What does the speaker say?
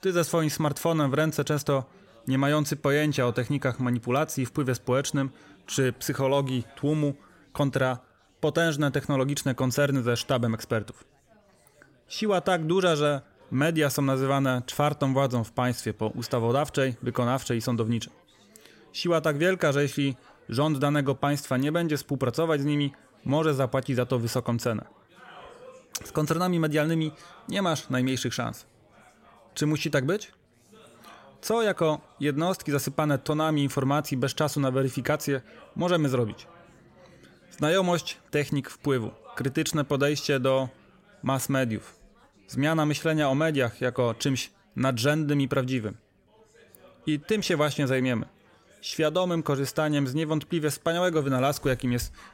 Ty ze swoim smartfonem w ręce, często nie mający pojęcia o technikach manipulacji, wpływie społecznym czy psychologii tłumu, kontra potężne technologiczne koncerny ze sztabem ekspertów. Siła tak duża, że media są nazywane czwartą władzą w państwie po ustawodawczej, wykonawczej i sądowniczej. Siła tak wielka, że jeśli rząd danego państwa nie będzie współpracować z nimi, może zapłacić za to wysoką cenę. Z koncernami medialnymi nie masz najmniejszych szans. Czy musi tak być? Co jako jednostki zasypane tonami informacji bez czasu na weryfikację możemy zrobić? Znajomość technik wpływu, krytyczne podejście do mas mediów. Zmiana myślenia o mediach jako czymś nadrzędnym i prawdziwym. I tym się właśnie zajmiemy. Świadomym korzystaniem z niewątpliwie wspaniałego wynalazku, jakim jest